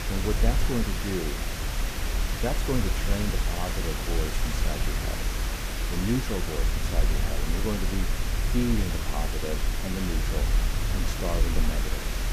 And what that's going to do is that's going to train the positive voice inside your head. The neutral voice inside your head, and you're going to be feeding the positive and the neutral and starving the negative,